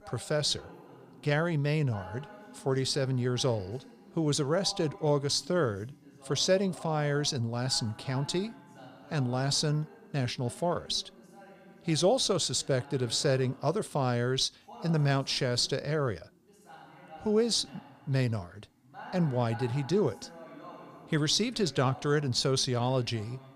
professor, Gary Maynard, 47 years old, who was arrested August 3rd for setting fires in Lassen County and Lassen National Forest. He's also suspected of setting other fires in the Mount Shasta area. Who is Maynard, and why did he do it? He received his doctorate in sociology